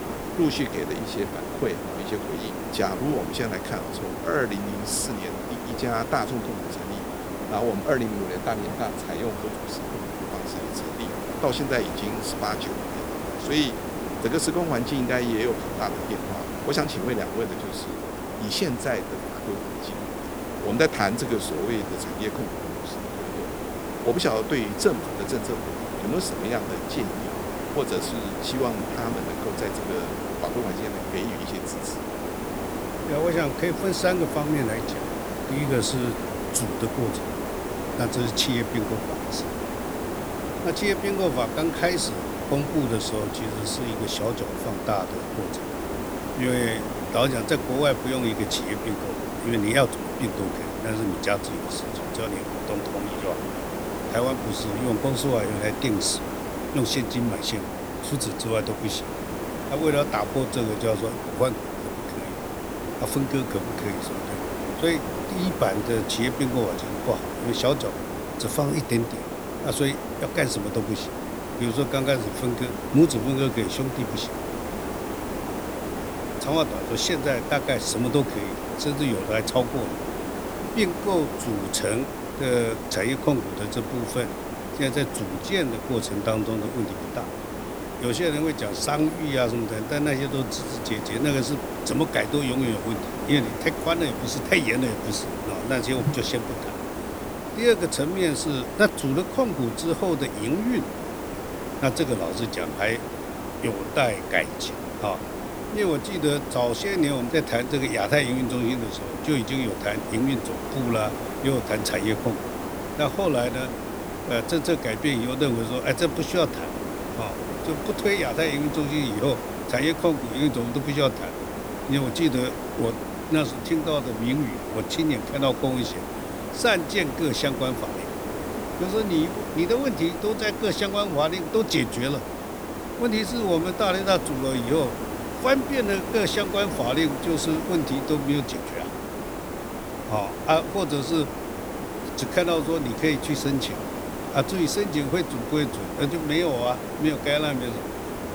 陆续给了一些反馈哈，一些回应。假如我们现在来看啊，从二零零四年第一家大众控股成立，然后我们二零零五年大连大采用合组式控股的方式也成立了哈，到现在已经是八九年了哈，所以整个时空环境应该也有很大的变化。我想请问两位的就是，以现在的法规环境。我们在谈这个所谓的产业控股的模式的推动，我不晓得对于政府的政策部门有没有什么样的建议，或者是希望他们能够在这个法规环境里面给予一些支持。我想可以分三个方面来讲啊、哦。第一个是主的过程，那这是企业并购法的事啊、哦。那企业并购法刚开始公布的时候，其实是一个小脚放大的过程，因为。老实讲在国外不用一个企业并购法，因为你要怎么并都可以，那是你家自己的事情，只要你的股东同意就好了。台湾不是用公司法原来定死的，用现金买现股，除此之外都不行。啊，为了打破这个叫做股换股可不可以？啊，分割可不可以？什么的？所以第一版的企业并购法其实不好，因为小脚只放一点点啊，所以要干什么都不行。比如说刚开始分割，母子分割可以，兄弟不行。长话短说，现在大概什么都可以了，甚至有的还超过了。并购组成的产业控股的这部分，现在在组建的过程当中的问题不大。有些人会讲商誉啊什么的，但那些都知枝节节，那个是怎么改都永远有问题，因为你太宽了也不是，太严了也不是。那那些我们就先不谈。第二个层面是，那组了控股之后的营运，那这个老实讲还有待改进啊。因为我记得早些年我们在谈这个亚太营运中心的时候，就已经有谈营运总部也又谈产业控股。但后来呢，呃，政策改变以后，认为说，哎，这不需要谈了啊、哦，就不推亚太营运中心。以后产业控股、营运总部都不需要谈了。因为我记得我那时听到的明语，我亲眼看到公文写，善见各相关法令，就是说你你的问题都在各相关法令都解决了。问题是我们大雷大主了以后。翻遍了各相关法令，就是问题都没有解决啊,啊！啊啊，或者是只看到说你可以去申请啊，至于申请会准不会准，那、啊、就没有啊，没有该那没有什么